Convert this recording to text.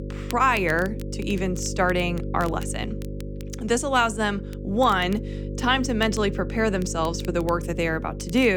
prior to even starting our lesson. This allows them one, time to mentally prepare themselves for the work that they are about to do,